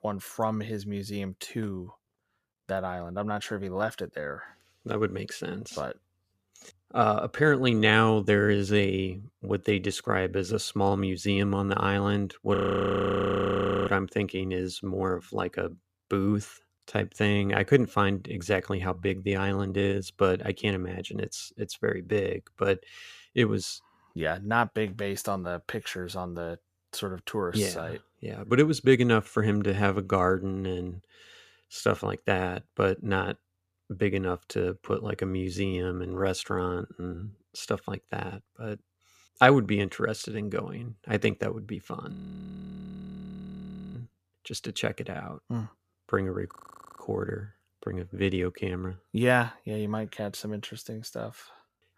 one from his museum to that island. I'm not sure if he left it there. That would make sense. But uh, apparently now there is a what they describe as a small museum on the island. What I'm thinking is more of like a booth type thing. I couldn't find exactly how big the island is, but I can't imagine it's it's very big, but it was yeah, not big based on the pictures on the sort of tourist yeah, site. Yeah, but it was big enough for him to have a garden and stuff like that, but not big enough to put like a museum and restaurant and stuff like that, but I would be interested in going. I think that would be fun just to check it out. Mm. Bring a recorder. Bring a video camera. Yeah, yeah, you might catch some interesting stuff.